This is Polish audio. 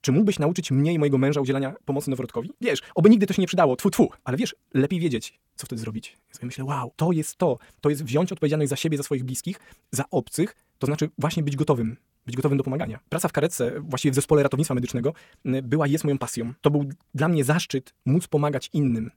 Czy mógłbyś nauczyć mnie i mojego męża udzielania pomocy noworodkowi? Wiesz, oby nigdy to się nie przydało, tfu, tfu. Ale wiesz, lepiej wiedzieć, co wtedy zrobić. Ja sobie myślę, wow, to jest to. To jest wziąć odpowiedzialność za siebie, za swoich bliskich, za obcych. To znaczy właśnie być gotowym. Być gotowym do pomagania. Praca w karetce, właściwie w zespole ratownictwa medycznego, była i jest moją pasją. To był dla mnie zaszczyt móc pomagać innym.